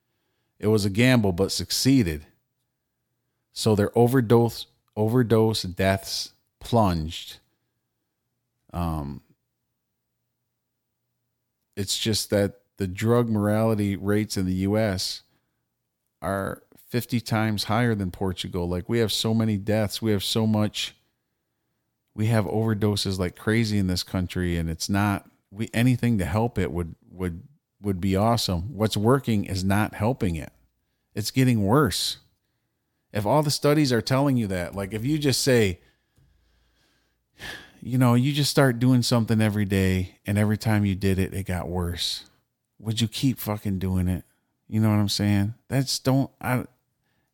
It was a gamble, but succeeded. So their overdose, overdose deaths plunged. Um, it's just that the drug morality rates in the U.S are 50 times higher than Portugal like we have so many deaths we have so much we have overdoses like crazy in this country and it's not we anything to help it would would would be awesome what's working is not helping it it's getting worse if all the studies are telling you that like if you just say you know you just start doing something every day and every time you did it it got worse would you keep fucking doing it you know what i'm saying that's don't i